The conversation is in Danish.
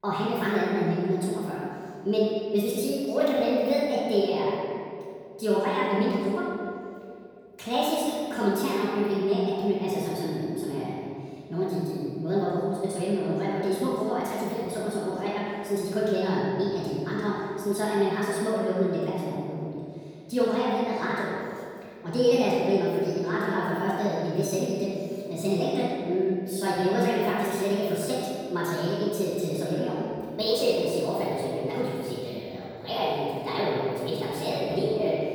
og han bliver fanget allerede i 1942 men hvis vi skal sige Rode kapelle vi ved at det er de opererer i mindre grupper klassisk kommentarne opbygning med at du altså som, som, som er nogle af de, de, måder, hvor på Rus, øh, Sovjetunionen opererer på, det er i små grupper af tre til fire personer, som opererer, sådan, så de kun kender en af de andre, sådan så at man har så små lukkede netværk som overhovedet muligt. De opererer ved hjælp radioer. Og det er et af deres problemer, fordi en radio har for det første en vis sendevide, sende længde, så i perioder så kan man faktisk slet ikke få sendt materiale ind til, til Sovjetunionen. Men indtil, kan man sige, overfaldet på 17. juni, der kunne de jo sådan set øh, operere i, fordi der er jo noget, en, en sovjetisk ambassade i Berlin øh,